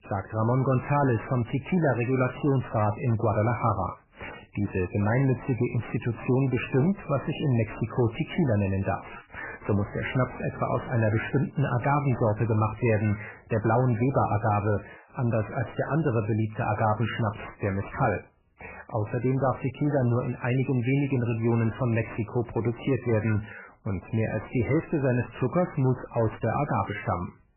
sagt Ramon González vom Tequila-Regulationsrat in Guadalajara. Diese gemeinnützige Institution bestimmt, was sich in Mexiko Tequila nennen darf. So muss der Schnaps etwa aus einer bestimmten Agavensorte gemacht werden, der blauen Weber-Agave, anders als der andere beliebte Agavenschnaps, der Mescal. Außerdem darf Tequila nur in einigen wenigen Regionen von Mexiko produziert werden, und mehr als die Hälfte seines Zuckers muss aus der Agave stammen.